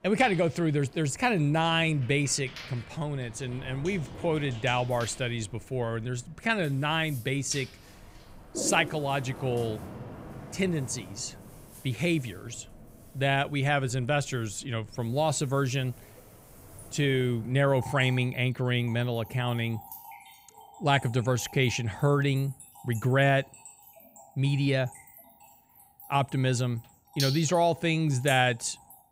And we kind of go through, there's, there's kind of nine basic components, and, and we've quoted Dalbar studies before, and there's kind of nine basic psychological tendencies, behaviors, that we have as investors, you know from loss aversion to narrow framing, anchoring, mental accounting, lack of diversification, hurting, regret, media, optimism, you know these are all things that